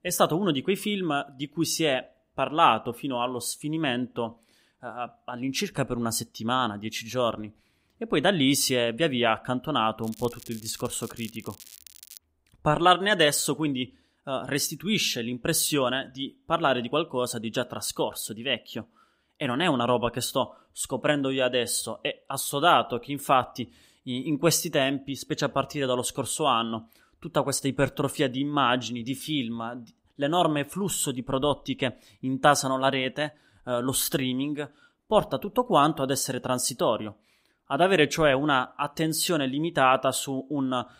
è stato uno di quei film di cui si è parlato fino allo sfinimento uh, all'incirca per una settimana, dieci giorni e poi da lì si è via via accantonato un po' tutto il discorso critico parlarne adesso quindi uh, restituisce l'impressione di parlare di qualcosa di già trascorso, di vecchio e non è una roba che sto scoprendo io adesso, è assodato che infatti in questi tempi, specie a partire dallo scorso anno, tutta questa ipertrofia di immagini, di film, di... l'enorme flusso di prodotti che intasano la rete, eh, lo streaming, porta tutto quanto ad essere transitorio, ad avere cioè una attenzione limitata su un